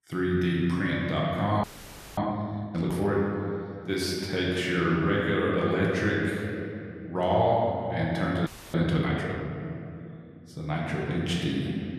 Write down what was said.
and look for it. This takes your regular electric raw and turns it into a nitro it's a nitro hd